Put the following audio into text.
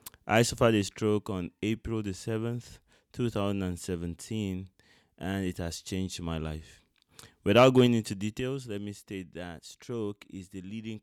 I suffered a stroke on April the 7th, 2017. And it has changed my life. Without going into details, let me state that stroke is the leading